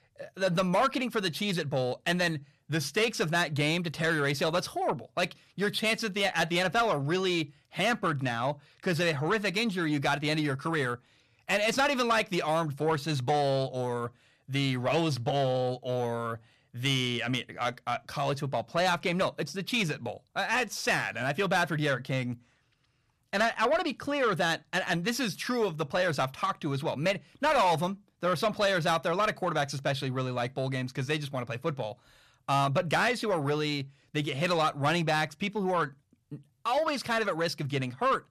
The, the marketing for the Cheez It Bowl, and then the stakes of that game to Terry racel thats horrible. Like your chances at the at the NFL are really hampered now because of a horrific injury you got at the end of your career. And it's not even like the Armed Forces Bowl or the Rose Bowl or the—I mean—college uh, uh, football playoff game. No, it's the Cheez It Bowl. Uh, it's sad, and I feel bad for Derek King. And I, I want to be clear that—and and this is true of the players I've talked to as well. Many, not all of them. There are some players out there, a lot of quarterbacks especially really like bowl games because they just want to play football. Uh, but guys who are really, they get hit a lot, running backs, people who are always kind of at risk of getting hurt.